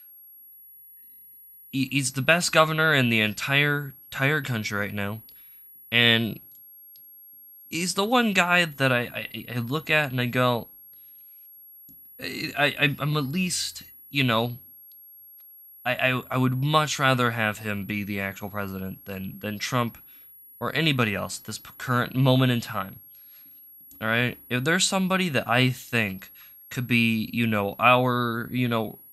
he- he's the best governor in the entire entire country right now, and he's the one guy that I, I, I look at and I go, I, I I'm at least, you know, I, I, I would much rather have him be the actual president than, than Trump or anybody else at this current moment in time, all right, if there's somebody that I think could be, you know, our, you know,